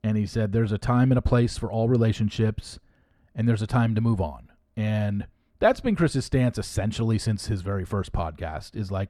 and he said there's a time and a place for all relationships and there's a time to move on and that's been Chris's stance essentially since his very first podcast is